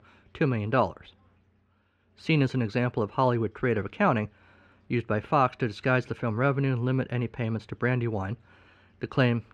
$2 million. Seen as an example of Hollywood creative accounting, used by Fox to disguise the film revenue and limit any payments to Brandywine, the claim